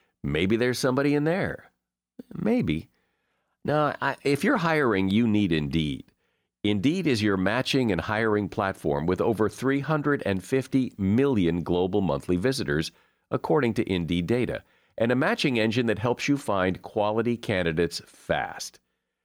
Maybe there's somebody in there. Maybe. Now, I, if you're hiring, you need Indeed. Indeed is your matching and hiring platform with over 350 million global monthly visitors. According to Indeed data, and a matching engine that helps you find quality candidates fast.